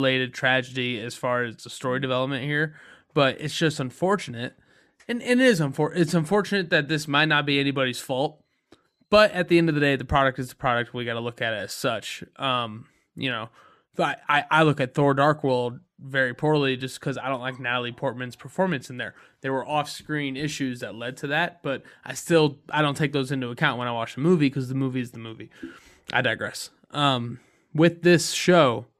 tragedy as far as the story development here. But it's just unfortunate, and, and it unfor—it's unfortunate that this might not be anybody's fault. But at the end of the day, the product is the product. We got to look at it as such. Um, you know, but I, I look at Thor: Dark World very poorly just because I don't like Natalie Portman's performance in there. There were off-screen issues that led to that, but I still I don't take those into account when I watch the movie because the movie is the movie. I digress. Um, with this show.